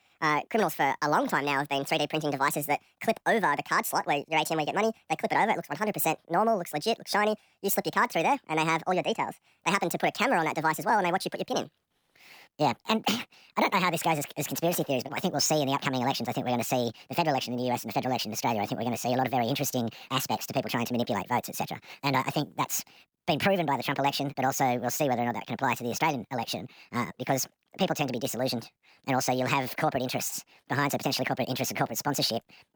Uh, criminals for a long time now have been 3d printing devices that clip over the card slot where your atm where you get money they clip it over it looks 100% normal looks legit looks shiny you slip your card through there and they have all your details they happen to put a camera on that device as well and they watch you put your pin in yeah and I don't know how this goes as, as conspiracy theories, but what I think we'll see in the upcoming elections. I think we're going to see the federal election in the US and the federal election in Australia. I think we're going to see a lot of very interesting aspects to people trying to manipulate votes, et cetera. And I, I think that's been proven by the Trump election, but also we'll see whether or not that can apply to the Australian election uh, because people tend to be disillusioned. And also, you'll have corporate interests. Behind, so potentially corporate interests and corporate sponsorship,